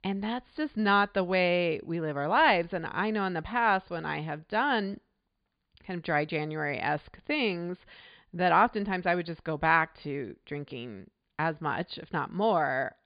And that's just not the way we live our lives. And I know in the past when I have done, kind of dry january-esque things that oftentimes i would just go back to drinking as much if not more